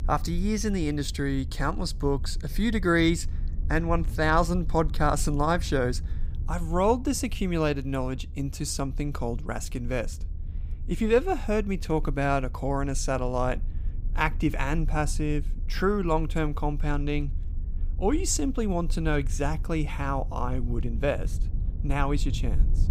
After years in the industry, countless books, a few degrees, and 1,000 podcasts and live shows, I've rolled this accumulated knowledge into something called Rask Invest. If you've ever heard me talk about a core and a satellite, active and passive, true long term compounding, or you simply want to know exactly how I would invest, now is your chance.